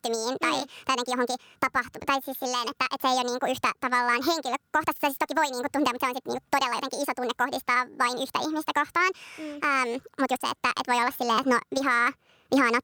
tai, mm. tai jotenkin johonkin tapahtumaan. Tai siis silleen, että et se ei ole niinku yhtä tavallaan henkilökohtaista. Se siis toki voi niinku tuntea, mutta se on sitten niinku todella jotenkin iso tunne kohdistaa vain yhtä ihmistä kohtaan. Mm. Ähm, mutta just se, että et voi olla silleen, että no, vihaa, vihaa